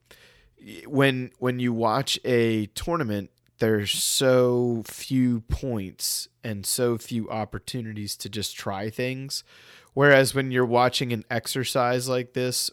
when when you watch a tournament, there's so few points and so few opportunities to just try things. Whereas when you're watching an exercise like this